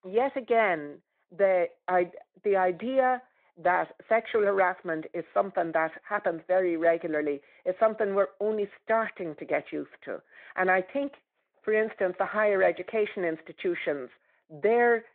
yet again, the, I, the idea that sexual harassment is something that happens very regularly is something we're only starting to get used to. And I think, for instance, the higher education institutions, they're